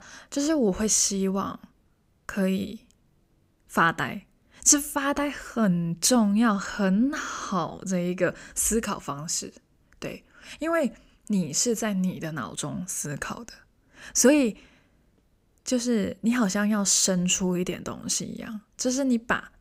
，就是我会希望可以发呆，是发呆很重要，很好的一个思考方式。对，因为你是在你的脑中思考的，所以就是你好像要伸出一点东西一样。就是你把